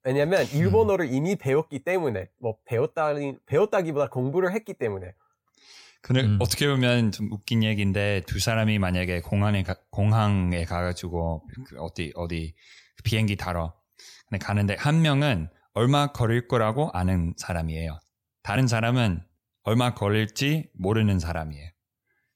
왜냐면, 일본어를 이미 배웠기 때문에, 뭐, 배웠다, 배웠다기보다 공부를 했기 때문에. 근데, 음. 어떻게 보면 좀 웃긴 얘기인데, 두 사람이 만약에 공항에, 가, 공항에 가가지고, 어디, 어디, 비행기 타러 가는데, 한 명은 얼마 걸릴 거라고 아는 사람이에요. 다른 사람은 얼마 걸릴지 모르는 사람이에요.